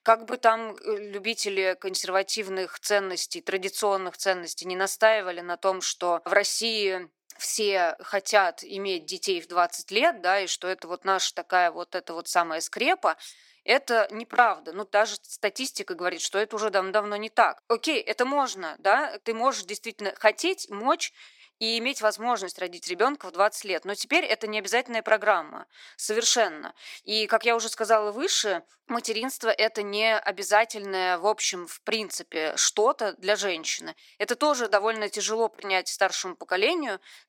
Как бы там любители консервативных ценностей, традиционных ценностей не настаивали на том, что в России все хотят иметь детей в 20 лет, да, и что это вот наша такая вот эта вот самая скрепа, это неправда. Ну, та же статистика говорит, что это уже давно давно не так. Окей, это можно, да, ты можешь действительно хотеть, мочь, и иметь возможность родить ребенка в 20 лет. Но теперь это не обязательная программа. Совершенно. И, как я уже сказала выше, материнство — это не обязательное, в общем, в принципе, что-то для женщины. Это тоже довольно тяжело принять старшему поколению,